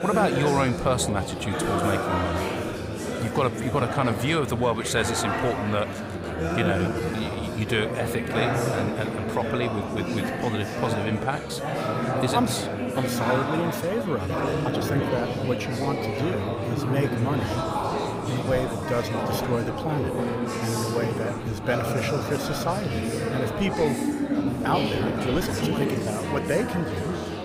what about your own personal attitude towards making money? You've got, a, you've got a kind of view of the world which says it's important that. You know, you, you do it ethically and, and, and properly with, with, with positive, positive impacts. Is it... I'm, I'm solidly in favor of it. I just think that what you want to do is make money in a way that doesn't destroy the planet and in a way that is beneficial for society. And if people out there, your listeners, are thinking about what they can do,